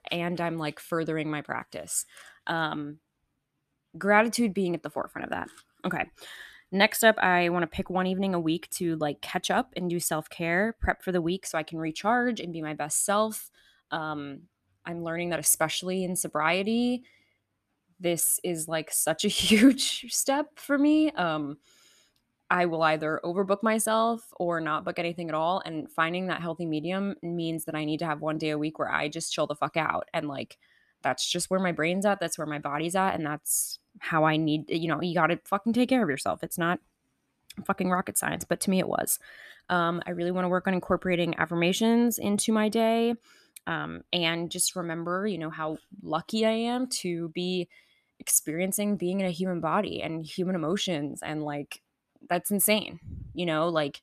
and I'm like furthering my practice. Um, gratitude being at the forefront of that. Okay. Next up, I want to pick one evening a week to like catch up and do self-care, prep for the week so I can recharge and be my best self. Um, I'm learning that especially in sobriety, this is like such a huge step for me. Um, I will either overbook myself or not book anything at all. And finding that healthy medium means that I need to have one day a week where I just chill the fuck out. And like, that's just where my brain's at. That's where my body's at. And that's how I need, you know, you got to fucking take care of yourself. It's not fucking rocket science, but to me, it was. Um, I really want to work on incorporating affirmations into my day um, and just remember, you know, how lucky I am to be experiencing being in a human body and human emotions and like, that's insane you know like